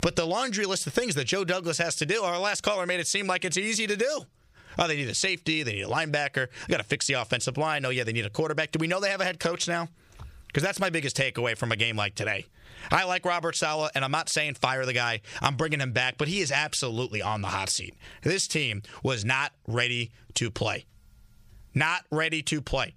But the laundry list of things that Joe Douglas has to do, our last caller made it seem like it's easy to do. Oh, they need a safety, they need a linebacker, got to fix the offensive line. Oh yeah, they need a quarterback. Do we know they have a head coach now? Because that's my biggest takeaway from a game like today. I like Robert Sala, and I'm not saying fire the guy. I'm bringing him back, but he is absolutely on the hot seat. This team was not ready to play. Not ready to play.